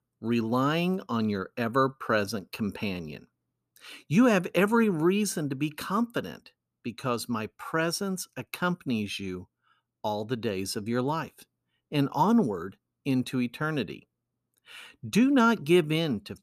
relying on your ever present companion. You have every reason to be confident because my presence accompanies you all the days of your life and onward into eternity. Do not give in to